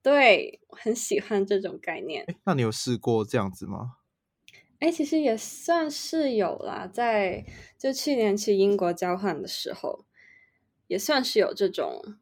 对，很喜欢这种概念。那你有试过这样子吗？哎，其实也算是有啦，在就去年去英国交换的时候，也算是有这种